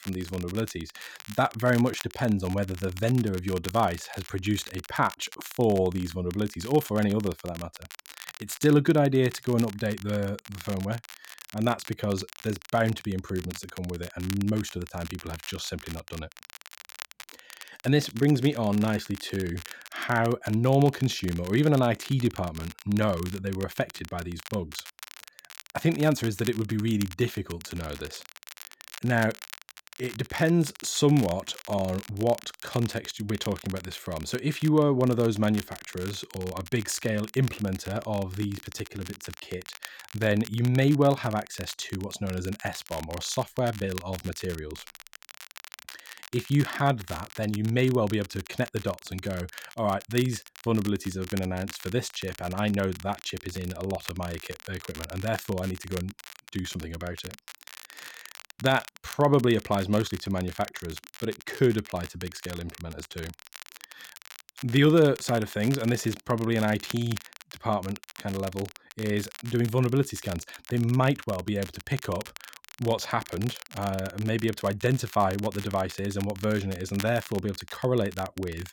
these vulnerabilities. That very much depends on whether the vendor of your device has produced a patch for these vulnerabilities or for any other for that matter. It's still a good idea to go and update the, the firmware. And that's because there's bound to be improvements that come with it. And most of the time, people have just simply not done it. And this brings me on nicely to how a normal consumer or even an IT department know that they were affected by these bugs. I think the answer is that it would be really difficult to know this. Now, it depends somewhat on what context we're talking about this from so if you were one of those manufacturers or a big scale implementer of these particular bits of kit then you may well have access to what's known as an s-bomb or a software bill of materials if you had that then you may well be able to connect the dots and go all right these vulnerabilities have been announced for this chip and i know that chip is in a lot of my equipment and therefore i need to go and do something about it that probably applies mostly to manufacturers, but it could apply to big scale implementers too. The other side of things, and this is probably an IT department kind of level, is doing vulnerability scans. They might well be able to pick up what's happened, uh, and maybe able to identify what the device is and what version it is, and therefore be able to correlate that with